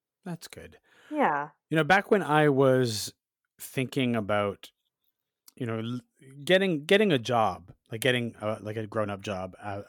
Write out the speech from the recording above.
That's good. Yeah, you know, back when I was thinking about, you know, getting getting a job, like getting a, like a grown up job,